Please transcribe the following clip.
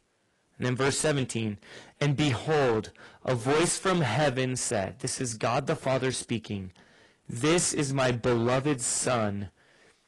And then verse 17, and behold, a voice from heaven said, This is God the Father speaking. This is my beloved son